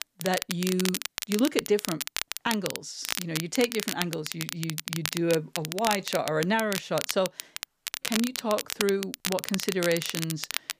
that you, you look at different angles. You know, you take different angles. You, you, you do a, a wide shot or a narrow shot. So can you talk through what considerations